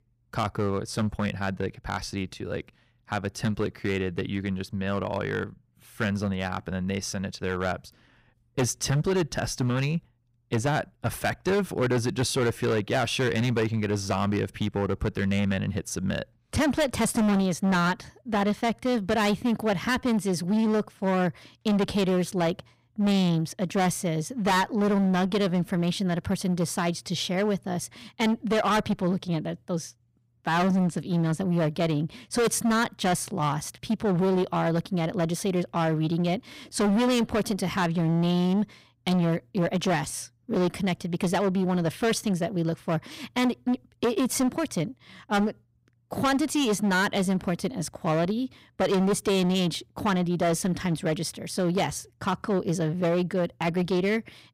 Kako at some point had the capacity to like have a template created that you can just mail to all your friends on the app and then they send it to their reps. Is templated testimony, is that effective? Or does it just sort of feel like, yeah, sure, anybody can get a zombie of people to put their name in and hit submit. Template testimony is not that effective, but I think what happens is we look for indicators like names, addresses, that little nugget of information that a person decides to share with us. And there are people looking at that, those thousands of emails that we are getting. So it's not just lost. People really are looking at it. Legislators are reading it. So, really important to have your name and your, your address really connected because that will be one of the first things that we look for. And it, it's important. Um, quantity is not as important as quality but in this day and age quantity does sometimes register so yes kakko is a very good aggregator